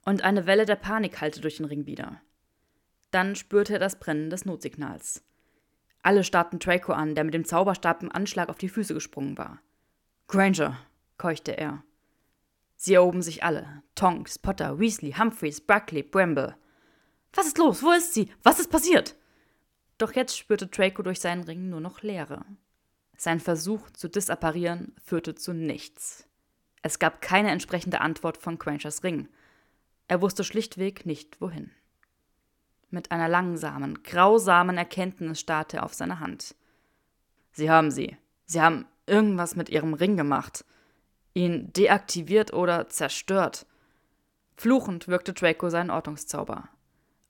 und eine Welle der Panik hallte durch den Ring wieder. Dann spürte er das Brennen des Notsignals. Alle starrten Draco an, der mit dem Zauberstab im Anschlag auf die Füße gesprungen war. Granger keuchte er. Sie erhoben sich alle: Tonks, Potter, Weasley, Humphreys, Buckley, Bramble. Was ist los? Wo ist sie? Was ist passiert? Doch jetzt spürte Draco durch seinen Ring nur noch Leere. Sein Versuch zu disapparieren führte zu nichts. Es gab keine entsprechende Antwort von Cranchers Ring. Er wusste schlichtweg nicht, wohin. Mit einer langsamen, grausamen Erkenntnis starrte er auf seine Hand. Sie haben sie. Sie haben irgendwas mit Ihrem Ring gemacht. Ihn deaktiviert oder zerstört! Fluchend wirkte Draco seinen Ordnungszauber.